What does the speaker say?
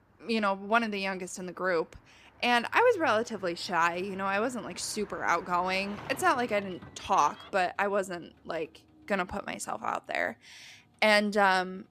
you know, one of the youngest in the group. And I was relatively shy, you know. I wasn't like super outgoing. It's not like I didn't talk, but I wasn't like gonna put myself out there. And um,